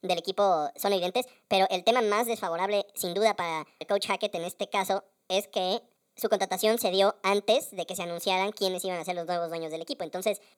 del equipo son evidentes. Pero el tema más desfavorable, sin duda, para el coach Hackett en este caso es que su contratación se dio antes de que se anunciaran quiénes iban a ser los nuevos dueños del equipo. Entonces,